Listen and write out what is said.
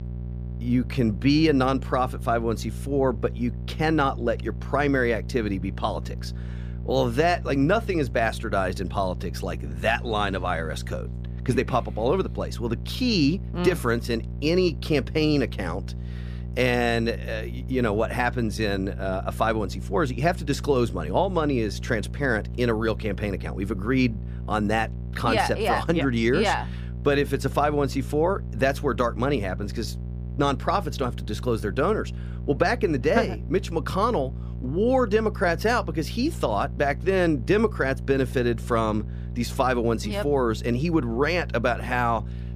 you can be a nonprofit 501c4, but you cannot let your primary activity be politics. Well, that like nothing is bastardized in politics like that line of IRS code because they pop up all over the place. Well, the key mm. difference in any campaign account and, uh, you know, what happens in uh, a 501c4 is that you have to disclose money. All money is transparent in a real campaign account. We've agreed on that concept yeah, yeah, for 100 yes, years. Yeah. But if it's a 501c4, that's where dark money happens because nonprofits don't have to disclose their donors. Well, back in the day, Mitch McConnell wore Democrats out because he thought back then Democrats benefited from these 501c4s. Yep. And he would rant about how,